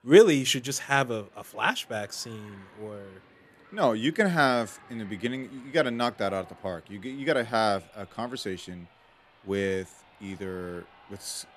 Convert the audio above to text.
Really, you should just have a, a flashback scene, or no? You can have in the beginning. You got to knock that out of the park. You, g- you got to have a conversation with either with S-